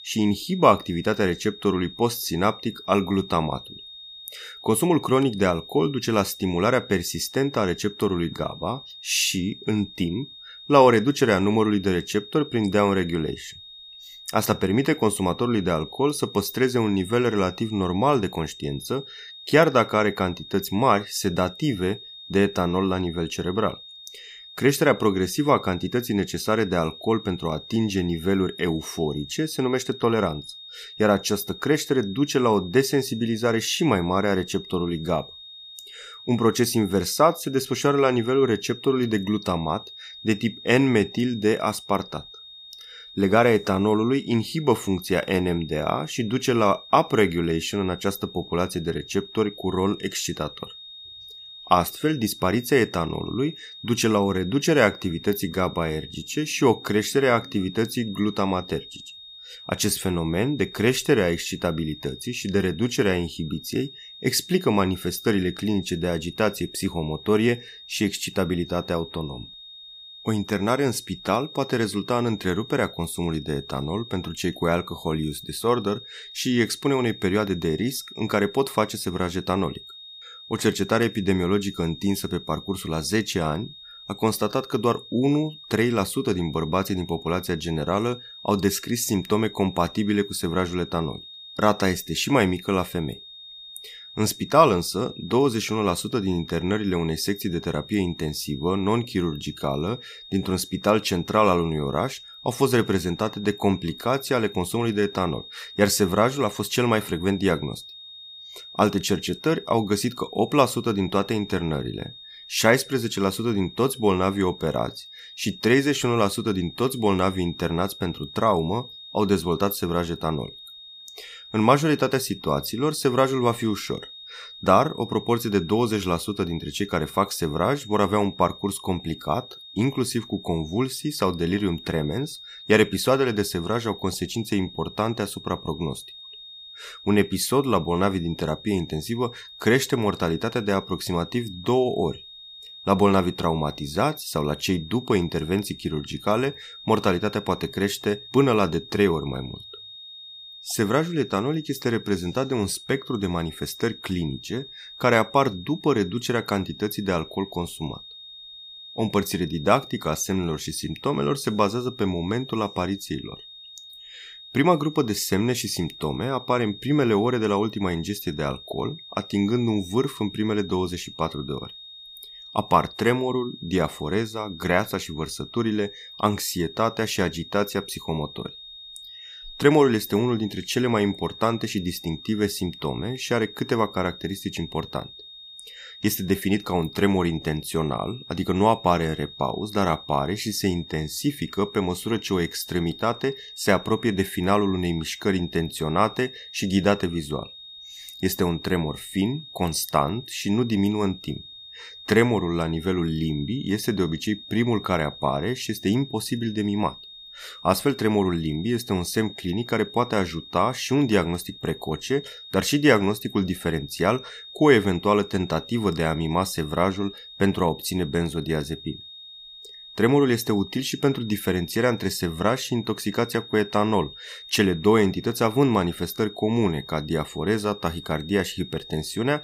și inhibă activitatea receptorului postsinaptic al glutamatului. Consumul cronic de alcool duce la stimularea persistentă a receptorului GABA și, în timp, la o reducere a numărului de receptori prin down regulation. Asta permite consumatorului de alcool să păstreze un nivel relativ normal de conștiință, chiar dacă are cantități mari sedative de etanol la nivel cerebral. Creșterea progresivă a cantității necesare de alcool pentru a atinge niveluri euforice se numește toleranță, iar această creștere duce la o desensibilizare și mai mare a receptorului GABA. Un proces inversat se desfășoară la nivelul receptorului de glutamat de tip N-metil de aspartat. Legarea etanolului inhibă funcția NMDA și duce la upregulation în această populație de receptori cu rol excitator. Astfel, dispariția etanolului duce la o reducere a activității GABAergice și o creștere a activității glutamatergice. Acest fenomen de creștere a excitabilității și de reducere a inhibiției explică manifestările clinice de agitație psihomotorie și excitabilitate autonomă. O internare în spital poate rezulta în întreruperea consumului de etanol pentru cei cu alcohol use disorder și îi expune unei perioade de risc în care pot face sevraj etanolic. O cercetare epidemiologică întinsă pe parcursul a 10 ani a constatat că doar 1-3% din bărbații din populația generală au descris simptome compatibile cu sevrajul etanol. Rata este și mai mică la femei. În spital însă, 21% din internările unei secții de terapie intensivă, non-chirurgicală, dintr-un spital central al unui oraș, au fost reprezentate de complicații ale consumului de etanol, iar sevrajul a fost cel mai frecvent diagnostic. Alte cercetări au găsit că 8% din toate internările, 16% din toți bolnavii operați și 31% din toți bolnavii internați pentru traumă au dezvoltat sevraj etanolic. În majoritatea situațiilor, sevrajul va fi ușor, dar o proporție de 20% dintre cei care fac sevraj vor avea un parcurs complicat, inclusiv cu convulsii sau delirium tremens, iar episoadele de sevraj au consecințe importante asupra prognosticului. Un episod la bolnavii din terapie intensivă crește mortalitatea de aproximativ două ori. La bolnavii traumatizați sau la cei după intervenții chirurgicale, mortalitatea poate crește până la de trei ori mai mult. Sevrajul etanolic este reprezentat de un spectru de manifestări clinice care apar după reducerea cantității de alcool consumat. O împărțire didactică a semnelor și simptomelor se bazează pe momentul apariției lor. Prima grupă de semne și simptome apare în primele ore de la ultima ingestie de alcool, atingând un vârf în primele 24 de ore. Apar tremorul, diaforeza, greața și vărsăturile, anxietatea și agitația psihomotorii. Tremorul este unul dintre cele mai importante și distinctive simptome și are câteva caracteristici importante este definit ca un tremor intențional, adică nu apare în repaus, dar apare și se intensifică pe măsură ce o extremitate se apropie de finalul unei mișcări intenționate și ghidate vizual. Este un tremor fin, constant și nu diminuă în timp. Tremorul la nivelul limbii este de obicei primul care apare și este imposibil de mimat. Astfel, tremorul limbii este un semn clinic care poate ajuta și un diagnostic precoce, dar și diagnosticul diferențial cu o eventuală tentativă de a mima sevrajul pentru a obține benzodiazepin. Tremorul este util și pentru diferențierea între sevraj și intoxicația cu etanol, cele două entități având manifestări comune ca diaforeza, tahicardia și hipertensiunea,